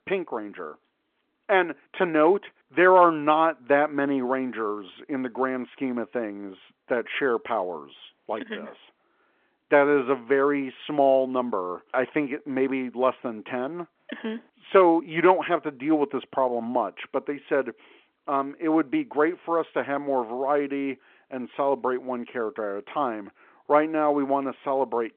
Pink Ranger? And to note, there are not that many Rangers in the grand scheme of things that share powers like this. that is a very small number i think it maybe less than ten mm-hmm. so you don't have to deal with this problem much but they said um, it would be great for us to have more variety and celebrate one character at a time right now we want to celebrate